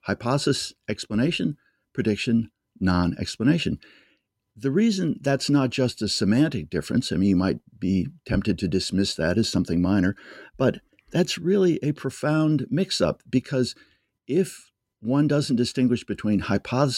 hypothesis, explanation, prediction, non-explanation. the reason that's not just a semantic difference, i mean, you might be tempted to dismiss that as something minor, but that's really a profound mix-up because if one doesn't distinguish between